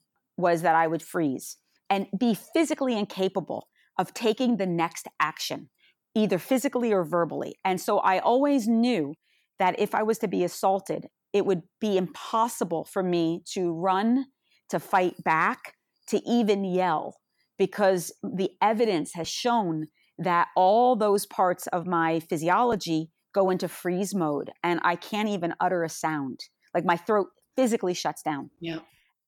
was that I would freeze. And be physically incapable of taking the next action, either physically or verbally. And so I always knew that if I was to be assaulted, it would be impossible for me to run, to fight back, to even yell, because the evidence has shown that all those parts of my physiology go into freeze mode and I can't even utter a sound. Like my throat physically shuts down. Yeah.